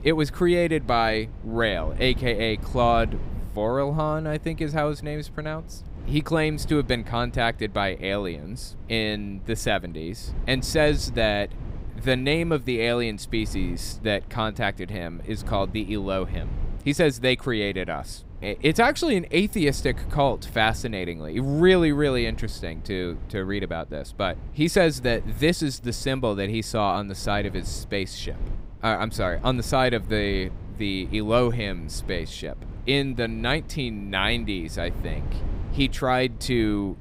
It was created by Rail, aka Claude Vorilhon, I think is how his name is pronounced. He claims to have been contacted by aliens in the 70s and says that the name of the alien species that contacted him is called the Elohim. He says they created us it's actually an atheistic cult fascinatingly really really interesting to, to read about this but he says that this is the symbol that he saw on the side of his spaceship uh, i'm sorry on the side of the the elohim spaceship in the 1990s i think he tried to